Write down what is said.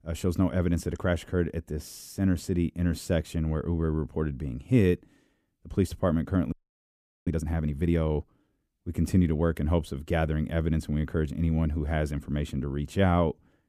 uh, shows no evidence that a crash occurred at this center city intersection where uber reported being hit the police department currently doesn't have any video we continue to work in hopes of gathering evidence and we encourage anyone who has information to reach out